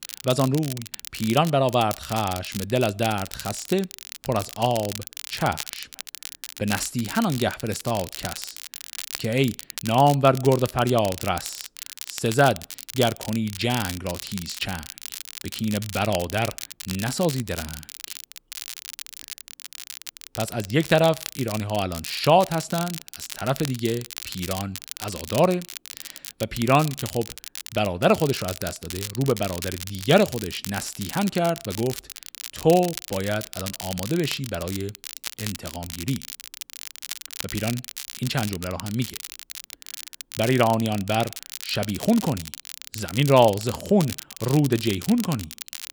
و از آن روی پیران برآورد خشم دل از درد خسته پر از آب چشم به نستی هنان گه فرستاد کس که ای نام ور گرد فریاد رس سزد گر کنی جنگ را تیز چنگ به کین برادر نسازی درنگ پس از یک طرف ایرانی ها الان شاد هستند از طرف دیگه پیران از آداره و پیران که خب برادر خودش رو از دست داده رو به برادر دیگر خودش نستیهن کرد و گفت تو باید الان آماده بشی برای انتقام گیری و پیران این چند جمله را هم میگه بر ایرانیان بر شبیخون کنی زمین را خون رود جیهون کنی